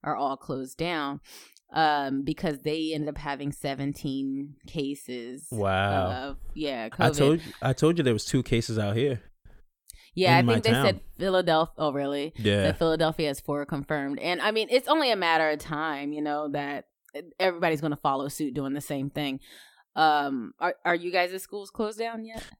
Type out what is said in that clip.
are all closed down. Um, because they ended up having seventeen cases. Wow. Of, yeah, COVID. I told I told you there was two cases out here. Yeah, in I think my they town. said Philadelphia. Oh, really? Yeah, so Philadelphia has four confirmed, and I mean it's only a matter of time, you know, that everybody's going to follow suit doing the same thing. Um, are are you guys' schools closed down yet?